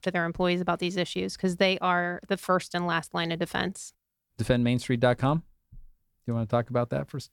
to their employees about these issues because they are the first and last line of defense defendmainstreet.com do you want to talk about that for